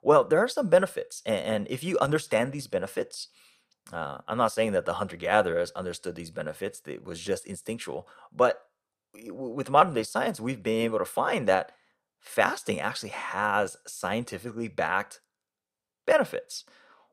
Well, there are some benefits, and if you understand these benefits, uh, I'm not saying that the hunter gatherers understood these benefits. It was just instinctual. But with modern day science, we've been able to find that fasting actually has scientifically backed benefits